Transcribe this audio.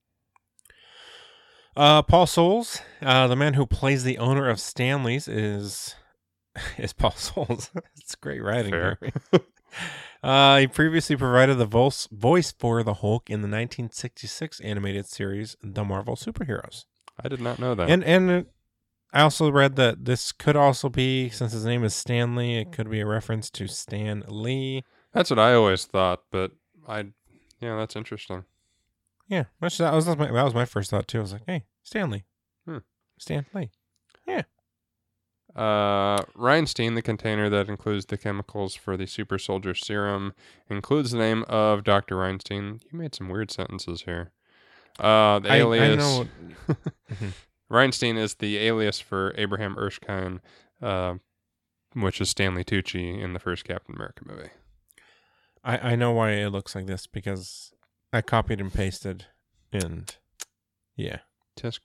Uh, Paul Souls, uh, the man who plays the owner of Stanley's, is. Is Paul it's Paul Souls. It's great writing. uh, he previously provided the voice for the Hulk in the 1966 animated series, The Marvel Superheroes. I did not know that. And and I also read that this could also be, since his name is Stanley, it could be a reference to Stan Lee. That's what I always thought, but I, yeah, that's interesting. Yeah. Much that, was my, that was my first thought, too. I was like, hey, Stan Lee. Hmm. Stan Lee. Yeah. Uh, Reinstein. The container that includes the chemicals for the super soldier serum includes the name of Doctor Reinstein. You made some weird sentences here. Uh, the I, alias I know. Reinstein is the alias for Abraham Erskine, uh which is Stanley Tucci in the first Captain America movie. I I know why it looks like this because I copied and pasted, and yeah